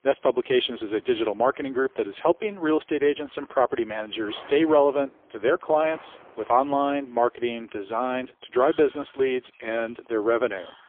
nest publications is a digital marketing group that is helping real estate agents and property managers stay relevant to their clients with online marketing designed to drive business leads and their revenue